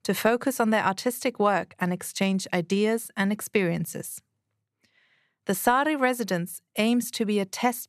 to focus on their artistic work and exchange ideas and experiences. The Sari Residence aims to be a test